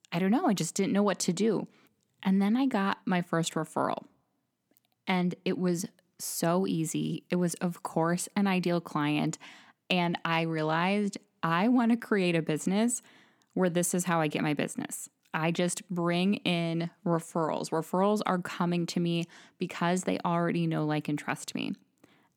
I don't know, I just didn't know what to do. And then I got my first referral, and it was so easy. It was, of course, an ideal client. And I realized I want to create a business where this is how I get my business. I just bring in referrals. Referrals are coming to me because they already know, like, and trust me.